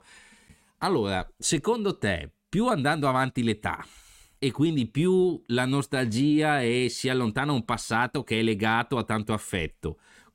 Allora, secondo te andando avanti l'età e quindi più la nostalgia e si allontana un passato che è legato a tanto affetto.